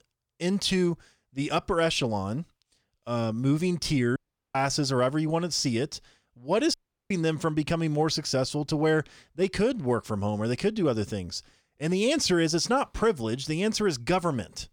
into the upper echelon, uh, moving tiers classes or however you want to see it? What is stopping them from becoming more successful to where they could work from home or they could do other things? And the answer is it's not privilege. The answer is government.